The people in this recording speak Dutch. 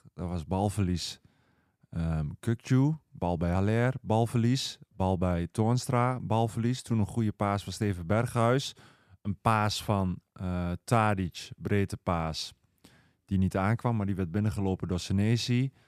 dat was balverlies. Um, Kukju bal bij Haller, balverlies. Bal bij Toonstra, balverlies. Toen een goede paas van Steven Berghuis. Een paas van uh, Tadic, brede paas. Die niet aankwam, maar die werd binnengelopen door Senesi.